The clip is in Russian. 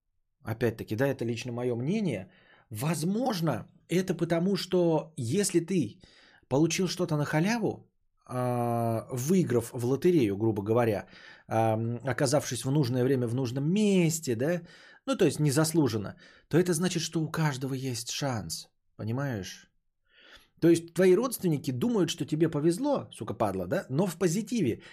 опять-таки, да, это лично мое мнение, возможно, это потому, что если ты получил что-то на халяву, выиграв в лотерею, грубо говоря, оказавшись в нужное время в нужном месте, да, ну, то есть незаслуженно, то это значит, что у каждого есть шанс, понимаешь? То есть твои родственники думают, что тебе повезло, сука, падла, да? Но в позитиве